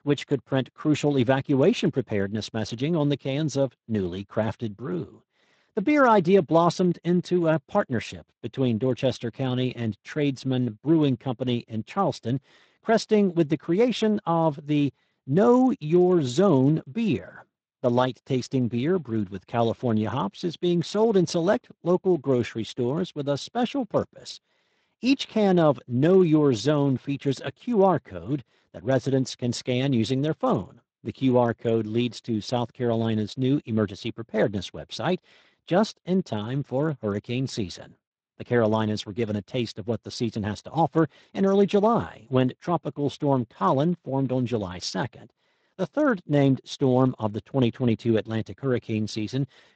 which could print crucial evacuation preparedness messaging on the cans of newly crafted brew. The beer idea blossomed into a partnership between Dorchester County and Tradesman Brewing Company in Charleston, cresting with the creation of the Know Your Zone beer. The light tasting beer brewed with California hops is being sold in select local grocery stores with a special purpose. Each can of Know Your Zone features a QR code that residents can scan using their phone. The QR code leads to South Carolina's new emergency preparedness website just in time for hurricane season. The Carolinas were given a taste of what the season has to offer in early July when Tropical Storm Colin formed on July 2nd. The third named storm of the 2022 Atlantic hurricane season,